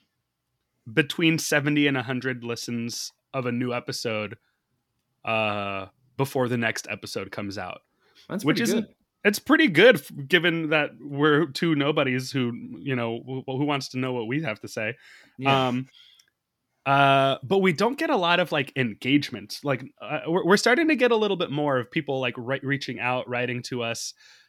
between 70 and 100 listens of a new episode uh before the next episode comes out. That's Which pretty is, good. Which is it's pretty good given that we're two nobodies who, you know, who, who wants to know what we have to say. Yeah. Um uh, but we don't get a lot of like engagement. Like uh, we're starting to get a little bit more of people like re- reaching out, writing to us,